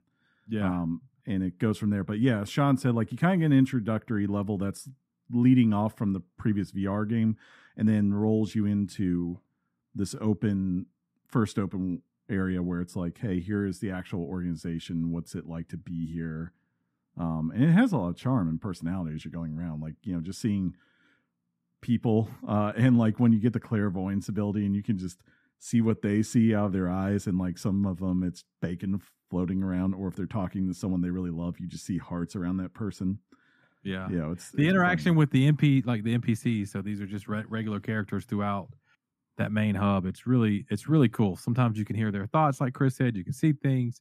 Yeah. Um, and it goes from there. But yeah, as Sean said, like, you kind of get an introductory level that's leading off from the previous VR game and then rolls you into this open, first open area where it's like, hey, here is the actual organization. What's it like to be here? Um, And it has a lot of charm and personality as you're going around, like, you know, just seeing people. uh, And like, when you get the clairvoyance ability and you can just. See what they see out of their eyes, and like some of them, it's bacon floating around. Or if they're talking to someone they really love, you just see hearts around that person. Yeah, yeah. It's The it's interaction fun. with the MP, like the NPCs. So these are just re- regular characters throughout that main hub. It's really, it's really cool. Sometimes you can hear their thoughts, like Chris said. You can see things.